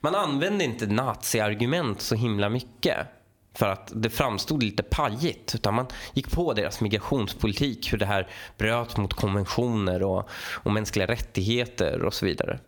Man använde inte naziargument så himla mycket för att det framstod lite pajigt utan man gick på deras migrationspolitik hur det här bröt mot konventioner och, och mänskliga rättigheter och så vidare.